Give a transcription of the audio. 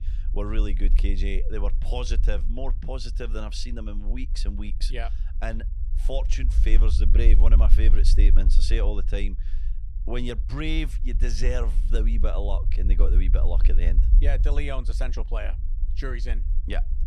were really good, KJ. They were positive, more positive than I've seen them in weeks and weeks. Yeah. And fortune favours the brave. One of my favourite statements, I say it all the time. When you're brave, you deserve the wee bit of luck. And they got the wee bit of luck at the end. Yeah, Deleon's a central player. Jury's in. Yeah.